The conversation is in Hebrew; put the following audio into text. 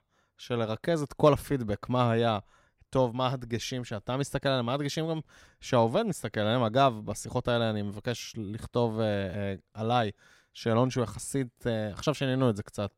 של לרכז את כל הפידבק, מה היה טוב, מה הדגשים שאתה מסתכל עליהם, מה הדגשים גם שהעובד מסתכל עליהם. אגב, בשיחות האלה אני מבקש לכתוב uh, uh, עליי שאלון שהוא יחסית, עכשיו uh, שינינו את זה